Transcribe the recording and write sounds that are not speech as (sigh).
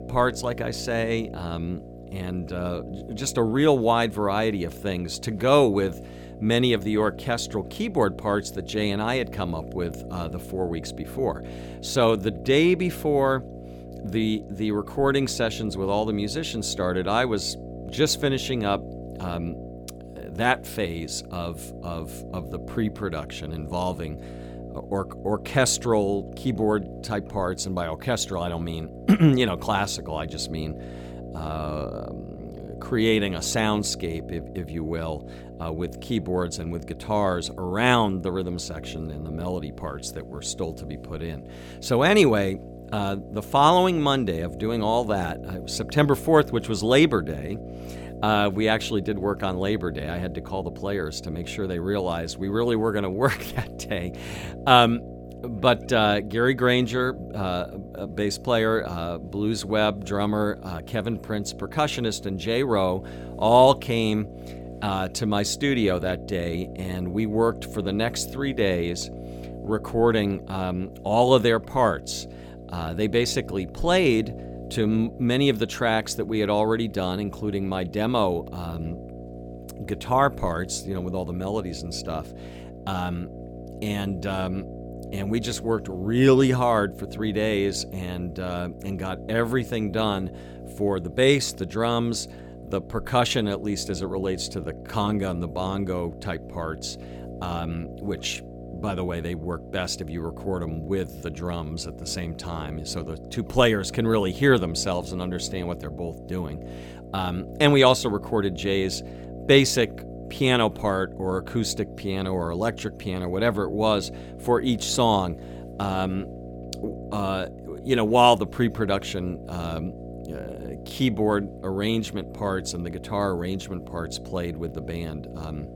parts, like I say, um, and uh, j- just a real wide variety of things to go with many of the orchestral keyboard parts that Jay and I had come up with uh, the four weeks before. So the day before, the, the recording sessions with all the musicians started. I was just finishing up um, that phase of, of, of the pre production involving or- orchestral keyboard type parts. And by orchestral, I don't mean (clears throat) you know classical, I just mean uh, creating a soundscape, if, if you will, uh, with keyboards and with guitars around the rhythm section and the melody parts that were still to be put in. So, anyway, uh, the following Monday of doing all that, uh, September 4th, which was Labor Day, uh, we actually did work on Labor Day. I had to call the players to make sure they realized we really were going to work that day. Um, but uh, Gary Granger, uh, a bass player, uh, Blues Web, drummer, uh, Kevin Prince, percussionist, and Jay Rowe all came uh, to my studio that day, and we worked for the next three days recording um, all of their parts. Uh, they basically played to m- many of the tracks that we had already done, including my demo um, guitar parts, you know, with all the melodies and stuff. Um, and, um, and we just worked really hard for three days and, uh, and got everything done for the bass, the drums, the percussion, at least as it relates to the conga and the bongo type parts, um, which. By the way, they work best if you record them with the drums at the same time. So the two players can really hear themselves and understand what they're both doing. Um, and we also recorded Jay's basic piano part or acoustic piano or electric piano, whatever it was, for each song, um, uh, you know, while the pre production. Um, uh, keyboard arrangement parts and the guitar arrangement parts played with the band um,